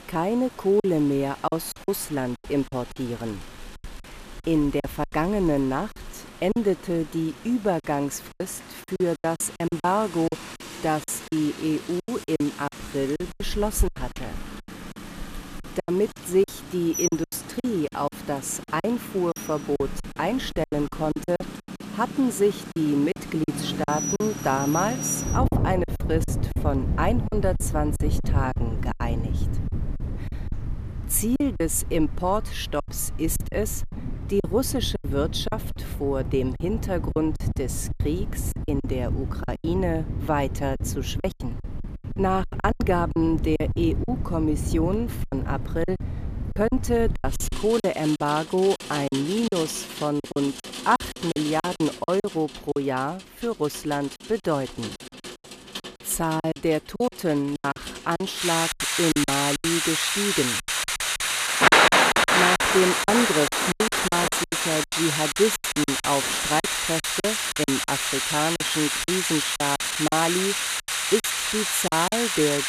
keine Kohle mehr aus Russland importieren. In der vergangenen Nacht endete die Übergangsfrist für das Embargo, das die EU im April beschlossen hatte. Damit sich die Industrie auf das Einfuhrverbot einstellen konnte, hatten sich die Mitgliedstaaten damals auf eine Frist von 120 Tagen geeinigt? Ziel des Importstopps ist es, die russische Wirtschaft vor dem Hintergrund des Kriegs in der Ukraine weiter zu schwächen. Nach Angaben der EU-Kommission von April könnte das Kohleembargo ein Minus von rund acht Milliarden Euro pro Jahr für Russland bedeuten. Zahl der Toten nach Anschlag in Mali gestiegen. Nach dem Angriff mutmaßlicher Dschihadisten auf Streitkräfte im afrikanischen Krisenstaat Mali ist die Zahl der